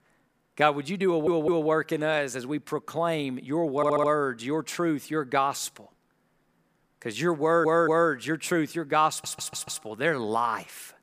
God, would you do a work in us as we proclaim your words, your truth, your gospel? Because your words, your truth, your gospel, they're life.